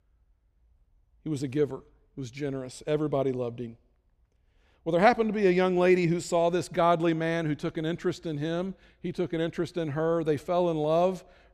He was a giver. He was generous. Everybody loved him. Well, there happened to be a young lady who saw this godly man who took an interest in him. He took an interest in her. They fell in love.